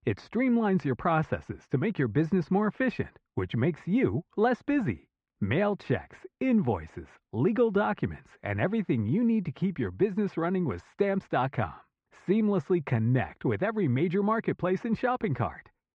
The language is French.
It streamlines your processes to make your business more efficient, which makes you less busy. Mail checks, invoices, legal documents, and everything you need to keep your business running with stamps.com seamlessly connect with every major marketplace and shopping cart.